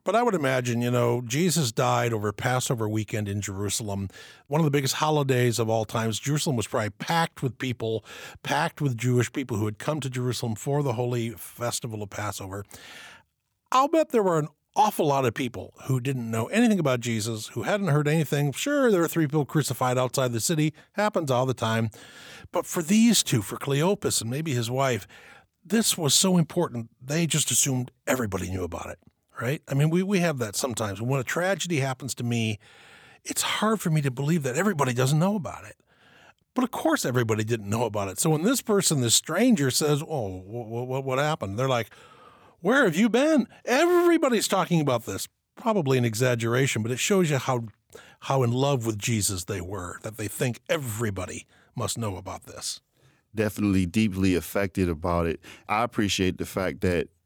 But I would imagine, you know, Jesus died over Passover weekend in Jerusalem, one of the biggest holidays of all times. Jerusalem was probably packed with people, packed with Jewish people who had come to Jerusalem for the holy festival of Passover. I'll bet there were an awful lot of people who didn't know anything about Jesus, who hadn't heard anything. Sure, there were three people crucified outside the city, happens all the time. But for these two, for Cleopas and maybe his wife, this was so important, they just assumed everybody knew about it, right? I mean, we, we have that sometimes. When a tragedy happens to me, it's hard for me to believe that everybody doesn't know about it. But of course, everybody didn't know about it. So when this person, this stranger, says, Oh, what, what, what happened? They're like, Where have you been? Everybody's talking about this. Probably an exaggeration, but it shows you how, how in love with Jesus they were that they think everybody must know about this. Definitely deeply affected about it. I appreciate the fact that